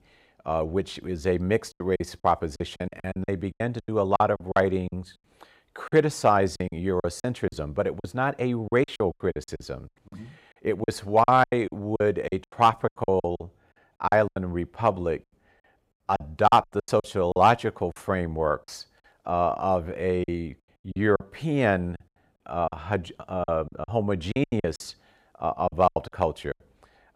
Uh, which is a mixed race proposition, and they began to do a lot of writings criticizing Eurocentrism, but it was not a racial criticism. Mm-hmm. It was why would a tropical island republic adopt the sociological frameworks uh, of a European uh, ha- uh, homogeneous uh, evolved culture?